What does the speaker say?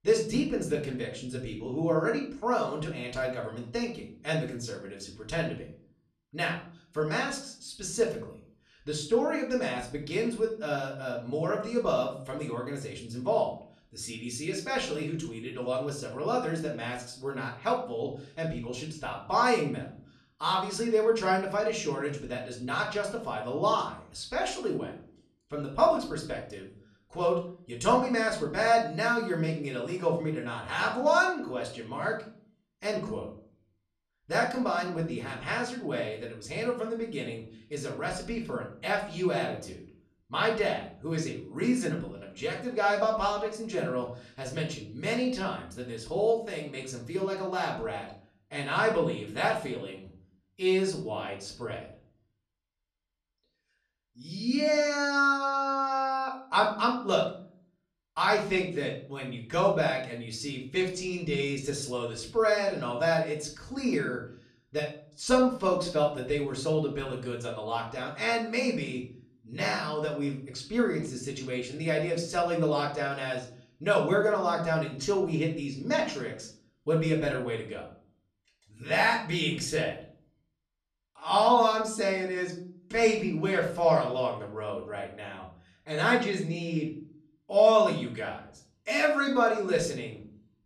this deepens the convictions of people who are already prone to anti-government thinking and the conservatives who pretend to be now for masks specifically the story of the mask begins with uh, uh, more of the above from the organizations involved the cdc especially who tweeted along with several others that masks were not helpful and people should stop buying them obviously they were trying to fight a shortage but that does not justify the lie especially when from the public's perspective, quote, you told me masks were bad, now you're making it illegal for me to not have one, question mark, end quote. That combined with the haphazard way that it was handled from the beginning is a recipe for an FU attitude. My dad, who is a reasonable and objective guy about politics in general, has mentioned many times that this whole thing makes him feel like a lab rat, and I believe that feeling is widespread yeah I'm, I'm look i think that when you go back and you see 15 days to slow the spread and all that it's clear that some folks felt that they were sold a bill of goods on the lockdown and maybe now that we've experienced this situation the idea of selling the lockdown as no we're going to lock down until we hit these metrics would be a better way to go that being said all i'm saying is Baby, we're far along the road right now. And I just need all of you guys, everybody listening,